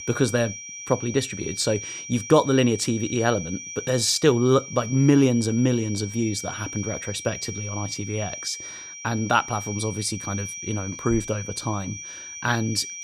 because they're properly distributed. So you've got the linear TV element, but there's still like millions and millions of views that happened retrospectively on ITVX, and that platform's obviously kind of you know improved over time. And